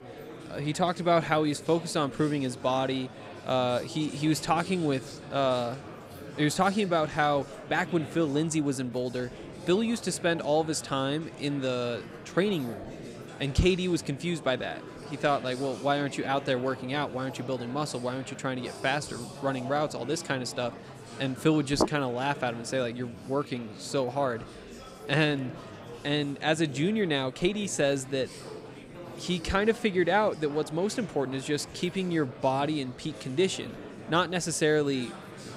Uh, he talked about how he's focused on proving his body. Uh, he, he was talking with, uh, he was talking about how back when Phil Lindsay was in Boulder, Phil used to spend all of his time in the training room and KD was confused by that. He thought like, "Well, why aren't you out there working out? Why aren't you building muscle? Why aren't you trying to get faster running routes, all this kind of stuff?" And Phil would just kind of laugh at him and say like, "You're working so hard." And and as a junior now, KD says that he kind of figured out that what's most important is just keeping your body in peak condition, not necessarily